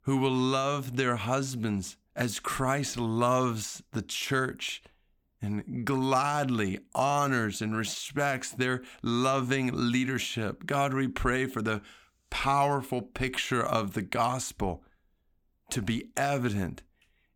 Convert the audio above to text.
Who will love their husbands as Christ loves the church and gladly honors and respects their loving leadership. God, we pray for the powerful picture of the gospel to be evident